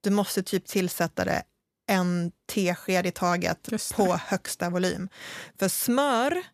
du måste typ tillsätta det en tesked i taget på högsta volym. För smör